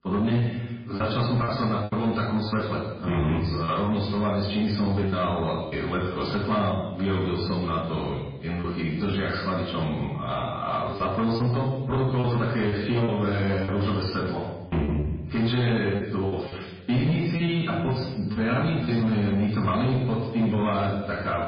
podobne. Začal som pracovať na prvom takom svetle. Mm-hmm. Z, rovno z továrne z Číny som objednal letko svetla, vyrobil som na to jednoduchý držiak s chladičom a, a zapojil som to. Produkovalo to také fialové, rúžové svetlo. Mm-hmm. Keďže to bol v pivnici a pod dverami, kde sme my to mali, pod tým bola taká...